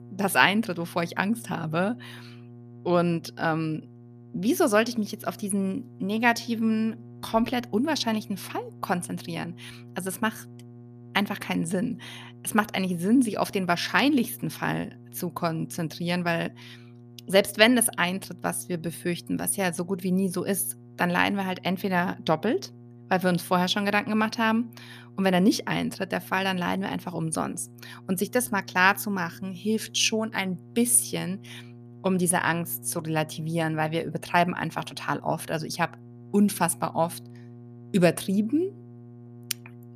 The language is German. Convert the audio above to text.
das eintritt, wovor ich Angst habe. Und ähm, wieso sollte ich mich jetzt auf diesen negativen, komplett unwahrscheinlichen Fall konzentrieren? Also es macht einfach keinen Sinn. Es macht eigentlich Sinn, sich auf den wahrscheinlichsten Fall zu konzentrieren, weil selbst wenn das eintritt, was wir befürchten, was ja so gut wie nie so ist, dann leiden wir halt entweder doppelt, weil wir uns vorher schon Gedanken gemacht haben. Und wenn er nicht eintritt, der Fall, dann leiden wir einfach umsonst. Und sich das mal klar zu machen, hilft schon ein bisschen, um diese Angst zu relativieren, weil wir übertreiben einfach total oft. Also, ich habe unfassbar oft übertrieben.